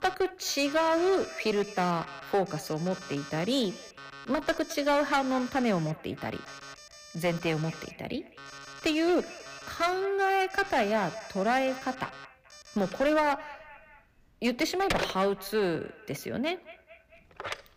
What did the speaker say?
く違うフィルター、フォーカスを持っていたり、全く違う反応の種を持っていたり、前提を持っていたりっていう考え方や捉え方。もうこれは言ってしまえばハウツーですよね。